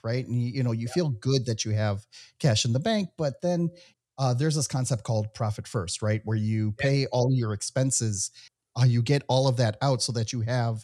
right? And you, you know, you yeah. feel good that you have cash in the bank, but then uh, there's this concept called profit first, right? Where you pay all your expenses, uh, you get all of that out, so that you have